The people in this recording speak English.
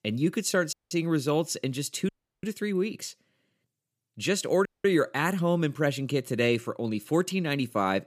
and you could start seeing results in just two to three weeks. Just order your at home impression kit today for only